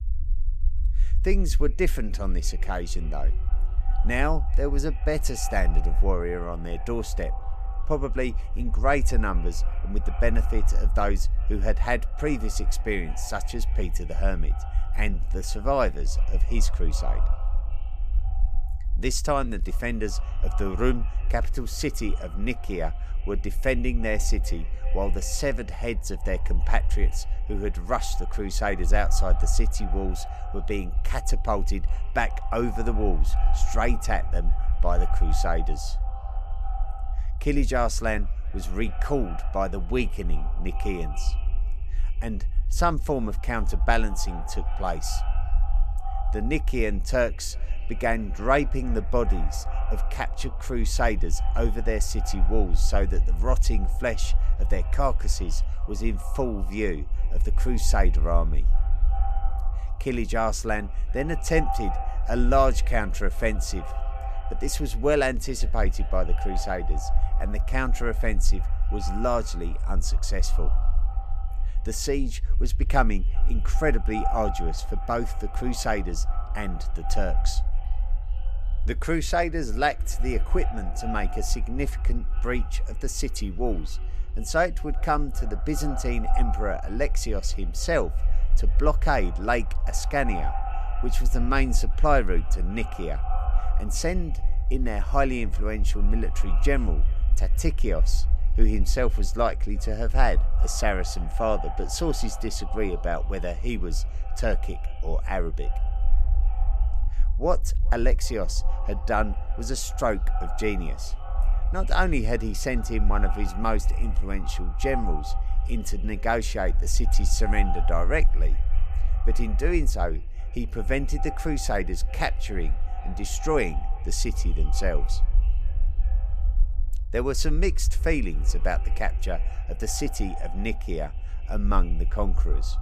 Things were different on this occasion, though. Now there was a better standard of warrior on their doorstep, probably in greater numbers and with the benefit of those who had had previous experience, such as Peter the Hermit and the survivors of his crusade. This time the defenders of the Rum, capital city of Nikia, were defending their city while the severed heads of their compatriots who had rushed the crusaders outside the city walls were being catapulted back over the walls straight at them by the crusaders. kilijarslan was recalled by the weakening Nikians, and some form of counterbalancing took place. The and Turks began draping the bodies of captured Crusaders over their city walls so that the rotting flesh of their carcasses was in full view of the Crusader army. Kilij Arslan then attempted a large counter offensive, but this was well anticipated by the Crusaders, and the counter offensive was largely unsuccessful the siege was becoming incredibly arduous for both the crusaders and the turks the crusaders lacked the equipment to make a significant breach of the city walls and so it would come to the byzantine emperor alexios himself to blockade lake ascania which was the main supply route to nicia and send in their highly influential military general taticios who himself was likely to have had a saracen father but sources disagree about whether he was turkic or arabic what alexios had done was a stroke of genius not only had he sent in one of his most influential generals in to negotiate the city's surrender directly but in doing so he prevented the crusaders capturing and destroying the city themselves. There were some mixed feelings about the capture of the city of Nicaea among the conquerors.